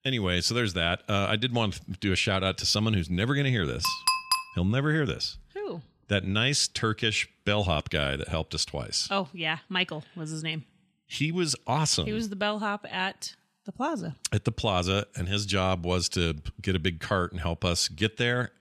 anyway. So there's that. Uh, I did want to do a shout out to someone who's never going to hear this. He'll never hear this. Who? That nice Turkish bellhop guy that helped us twice. Oh yeah. Michael was his name. He was awesome. He was the bellhop at the plaza. At the plaza, and his job was to get a big cart and help us get there,